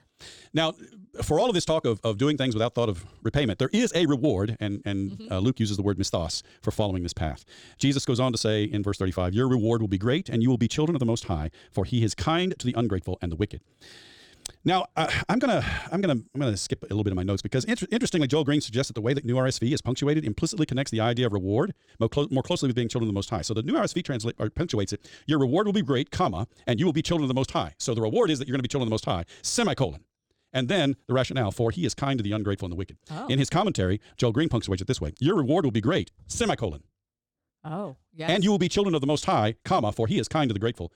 now for all of this talk of, of doing things without thought of Repayment. There is a reward, and and mm-hmm. uh, Luke uses the word misthos for following this path. Jesus goes on to say in verse thirty-five, "Your reward will be great, and you will be children of the Most High, for He is kind to the ungrateful and the wicked." now uh, I'm, gonna, I'm, gonna, I'm gonna skip a little bit of my notes because inter- interestingly joel green suggests that the way that new rsv is punctuated implicitly connects the idea of reward more, clo- more closely with being children of the most high so the new rsv translate, or punctuates it your reward will be great comma and you will be children of the most high so the reward is that you're going to be children of the most high semicolon and then the rationale for he is kind to the ungrateful and the wicked. Oh. In his commentary, Joel Greenpunks punctuates it this way: Your reward will be great; semicolon. Oh, yeah. And you will be children of the Most High, comma for he is kind to the grateful,